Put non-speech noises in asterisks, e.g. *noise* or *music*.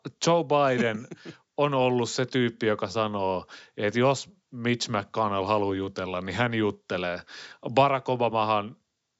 Joe Biden *laughs* on ollut se tyyppi, joka sanoo, että jos Mitch McConnell haluaa jutella, niin hän juttelee. Barack Obamahan,